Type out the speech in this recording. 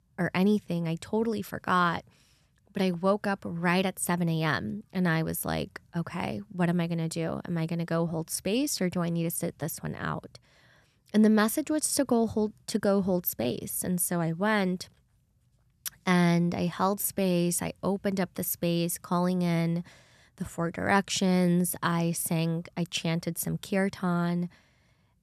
or anything. I totally forgot. But I woke up right at 7 a.m. and I was like, okay, what am I going to do? Am I going to go hold space or do I need to sit this one out? and the message was to go hold to go hold space and so i went and i held space i opened up the space calling in the four directions i sang i chanted some kirtan